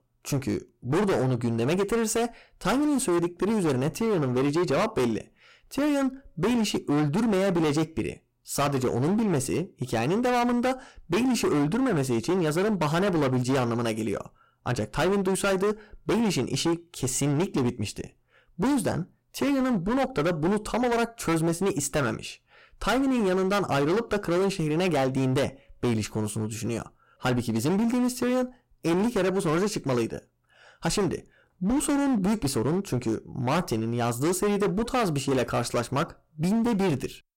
Çünkü burada onu gündeme getirirse Tywin'in söyledikleri üzerine Tyrion'un vereceği cevap belli. Tyrion, Baelish'i öldürmeyebilecek biri. Sadece onun bilmesi, hikayenin devamında Baelish'i öldürmemesi için yazarın bahane bulabileceği anlamına geliyor. Ancak Tywin duysaydı Baelish'in işi kesinlikle bitmişti. Bu yüzden Tyrion'un bu noktada bunu tam olarak çözmesini istememiş. Tywin'in yanından ayrılıp da kralın şehrine geldiğinde Baelish konusunu düşünüyor. Halbuki bizim bildiğimiz Tyrion 50 kere bu sonuca çıkmalıydı. Ha şimdi bu sorun büyük bir sorun çünkü Martin'in yazdığı seride bu tarz bir şeyle karşılaşmak binde birdir.